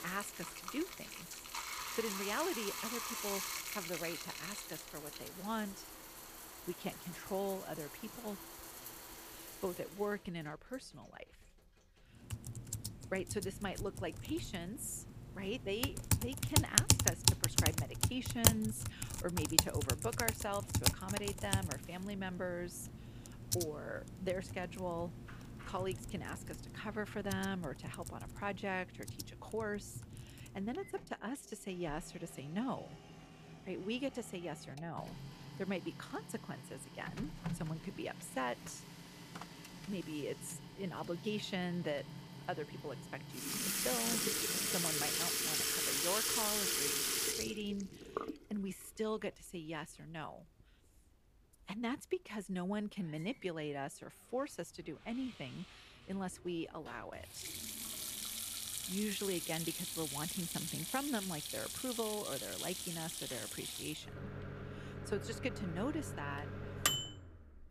ask us to do things. But in reality, other people have the right to ask us for what they want. We can't control other people, both at work and in our personal life. Right? So this might look like patients, right? They they can ask us to prescribe medications or maybe to overbook ourselves to accommodate them or family members or their schedule. Colleagues can ask us to cover for them or to help on a project or teach a course. And then it's up to us to say yes or to say no. Right. We get to say yes or no. There might be consequences again. Someone could be upset. Maybe it's an obligation that. Other people expect you to fulfill. Someone might not want to cover your call if you're used to trading. And we still get to say yes or no. And that's because no one can manipulate us or force us to do anything unless we allow it. Usually, again, because we're wanting something from them, like their approval or their liking us or their appreciation. So it's just good to notice that.